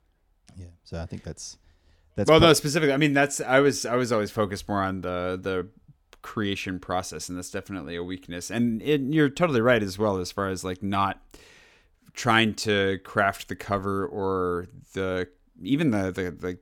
yeah. So I think that's. That's well part- no, specifically I mean that's I was I was always focused more on the, the creation process and that's definitely a weakness. And it, you're totally right as well as far as like not trying to craft the cover or the even the, the